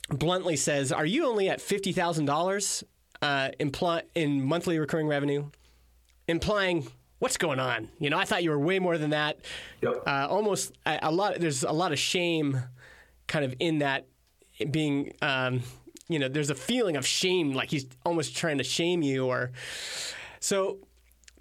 bluntly says are you only at $50000 uh, impl- in monthly recurring revenue implying what's going on you know i thought you were way more than that yep. uh, almost a, a lot there's a lot of shame kind of in that being um, you know, there's a feeling of shame, like he's almost trying to shame you. Or so,